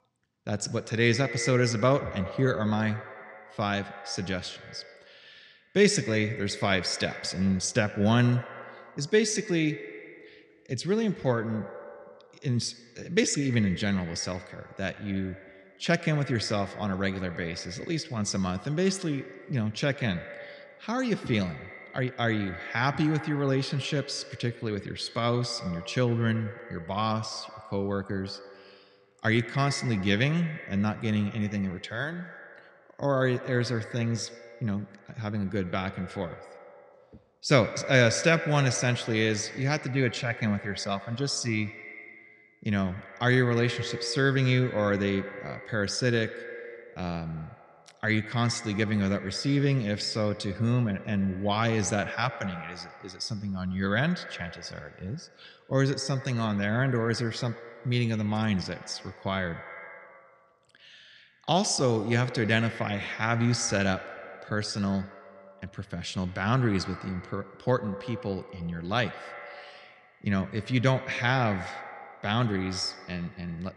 that's what today's episode is about. And here are my five suggestions basically there's five steps and step 1 is basically it's really important in basically even in general with self care that you check in with yourself on a regular basis at least once a month and basically you know check in how are you feeling are you, are you happy with your relationships particularly with your spouse and your children your boss your coworkers are you constantly giving and not getting anything in return or are, are there things, you know, having a good back and forth. So uh, step one essentially is you have to do a check in with yourself and just see, you know, are your relationships serving you or are they uh, parasitic? Um, are you constantly giving without receiving? If so, to whom and, and why is that happening? Is it, is it something on your end? Chances are it is, or is it something on their end, or is there some meeting of the minds that's required? Also, you have to identify have you set up personal and professional boundaries with the impor- important people in your life? You know, if you don't have boundaries and, and let